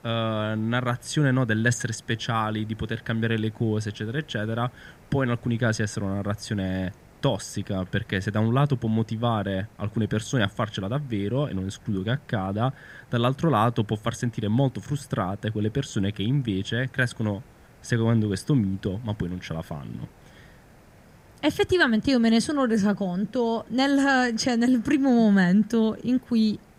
narrazione no, dell'essere speciali, di poter cambiare le cose, eccetera, eccetera, può in alcuni casi essere una narrazione. Tossica perché, se da un lato può motivare alcune persone a farcela davvero e non escludo che accada, dall'altro lato può far sentire molto frustrate quelle persone che invece crescono seguendo questo mito, ma poi non ce la fanno. Effettivamente, io me ne sono resa conto nel, cioè nel primo momento in cui